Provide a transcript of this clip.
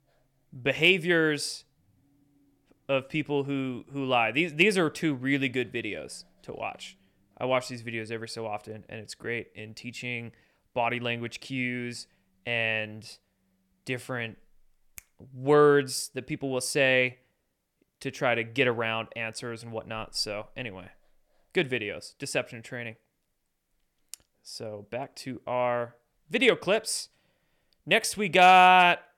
behaviors of people who who lie. These these are two really good videos to watch i watch these videos every so often and it's great in teaching body language cues and different words that people will say to try to get around answers and whatnot so anyway good videos deception training so back to our video clips next we got